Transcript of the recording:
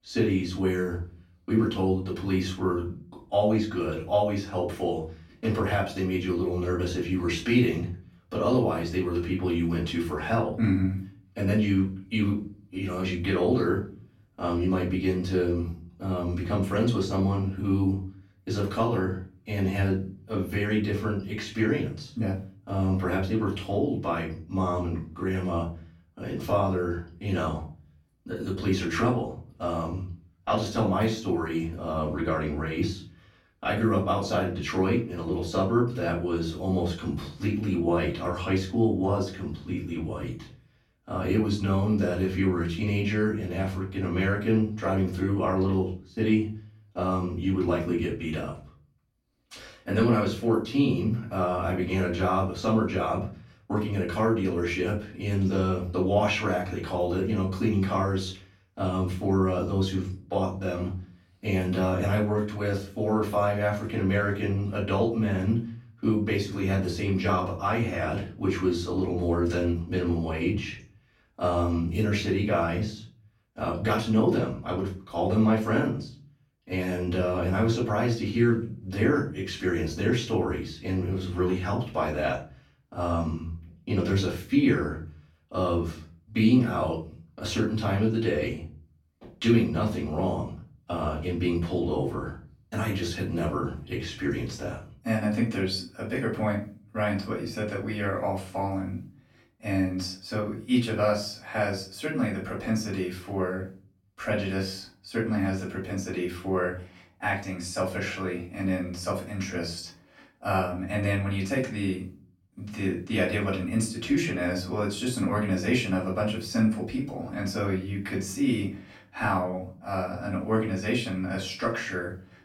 cities where we were told the police were always good, always helpful, and perhaps they made you a little nervous if you were speeding, but otherwise they were the people you went to for help mm-hmm. and then you you you know as you get older, um, you might begin to um, become friends with someone who is of color and had a very different experience yeah. Um, perhaps they were told by mom and grandma and father, you know, th- the police are trouble. Um, I'll just tell my story uh, regarding race. I grew up outside of Detroit in a little suburb that was almost completely white. Our high school was completely white. Uh, it was known that if you were a teenager, an African American, driving through our little city, um, you would likely get beat up and then when i was 14 uh, i began a job a summer job working at a car dealership in the, the wash rack they called it you know cleaning cars um, for uh, those who've bought them and, uh, and i worked with four or five african american adult men who basically had the same job i had which was a little more than minimum wage um, inner city guys uh, got to know them i would call them my friends and, uh, and I was surprised to hear their experience, their stories. And it was really helped by that. Um, you know, there's a fear of being out a certain time of the day, doing nothing wrong, uh, and being pulled over. And I just had never experienced that. And I think there's a bigger point, Ryan, to what you said that we are all fallen. And so each of us has certainly the propensity for prejudice. Certainly has the propensity for acting selfishly and in self-interest. Um, and then when you take the, the the idea of what an institution is, well, it's just an organization of a bunch of sinful people. And so you could see how uh, an organization, a structure